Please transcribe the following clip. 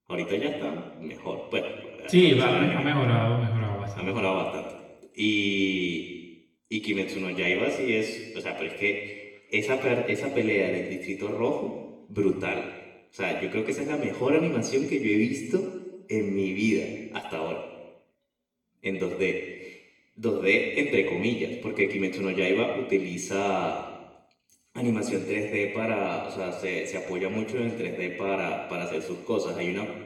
Ahorita ya está mejor. Pues, bueno, sí, va, a me, a ha animación. mejorado, ha mejorado bastante. Ha mejorado bastante. Y, y Kimetsuno Yaiba sí es. O sea, pero es que esa, esa pelea del Distrito Rojo, brutal. O sea, yo creo que esa es la mejor animación que yo he visto en mi vida hasta ahora. En 2D. 2D, entre comillas, porque Kimetsuno Yaiba utiliza. Animación 3D para, o sea, se, se apoya mucho en el 3D para, para hacer sus cosas. Hay una